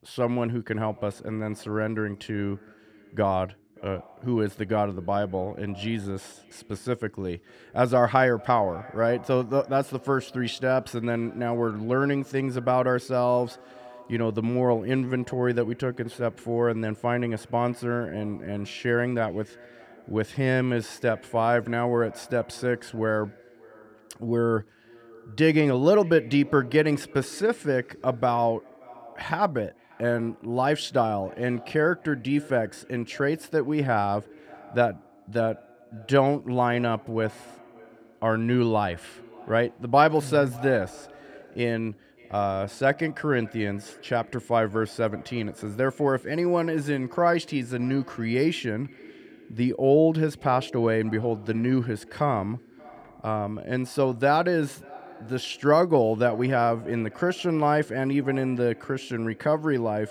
someone who can help us, and then surrendering to God. Uh, who is the God of the Bible and Jesus specifically as our higher power right So th- that's the first three steps and then now we're learning things about ourselves, you know the moral inventory that we took in step four and then finding a sponsor and and sharing that with with him is step five. Now we're at step six where we're digging a little bit deeper getting specific about habit and lifestyle and character defects and traits that we have that that don't line up with our new life right the bible mm-hmm. says this in uh second corinthians chapter five verse 17 it says therefore if anyone is in christ he's a new creation the old has passed away and behold the new has come um, and so that is the struggle that we have in the Christian life and even in the Christian recovery